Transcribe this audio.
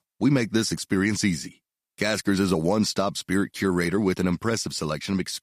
we make this experience easy. Caskers is a one-stop spirit curator with an impressive selection of